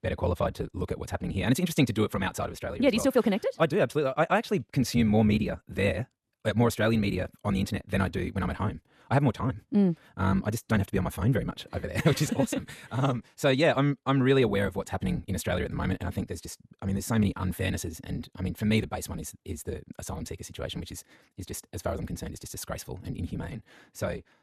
better qualified to look at what's happening here, and it's interesting to do it from outside of Australia. Yeah, as do well. you still feel connected? I do absolutely. I, I actually consume more media there, more Australian media on the internet than I do when I'm at home. I have more time. Mm-hmm. Um, I just don't have to be on my phone very much over there, which is awesome. Um, so yeah, I'm, I'm really aware of what's happening in Australia at the moment. And I think there's just, I mean, there's so many unfairnesses and I mean, for me, the base one is, is the asylum seeker situation, which is, is just, as far as I'm concerned, is just disgraceful and inhumane. So